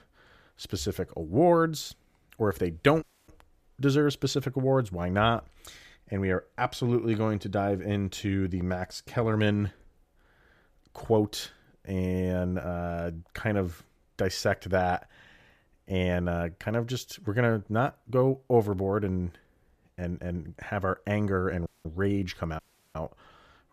specific awards, or if they don't deserve specific awards, why not? And we are absolutely going to dive into the Max Kellerman quote and uh, kind of dissect that, and uh, kind of just we're gonna not go overboard and and and have our anger and rage come out.